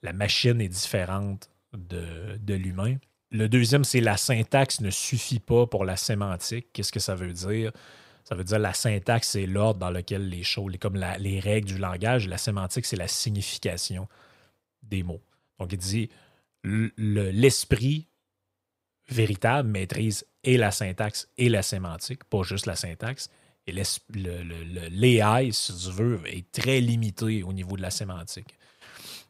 la machine est différente de, de l'humain. Le deuxième, c'est la syntaxe ne suffit pas pour la sémantique. Qu'est-ce que ça veut dire Ça veut dire la syntaxe, c'est l'ordre dans lequel les choses, comme la, les règles du langage, la sémantique, c'est la signification des mots. Donc, il dit le, l'esprit. Véritable maîtrise et la syntaxe et la sémantique, pas juste la syntaxe. Et l'EI, le, le, le, si tu veux, est très limité au niveau de la sémantique.